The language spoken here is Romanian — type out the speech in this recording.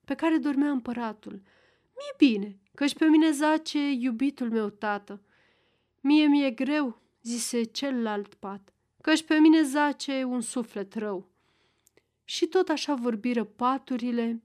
pe care dormea împăratul. Mi-e bine, că-și pe mine zace iubitul meu tată." Mie-mi e greu," zise celălalt pat. Că-și pe mine zace un suflet rău." Și tot așa vorbiră paturile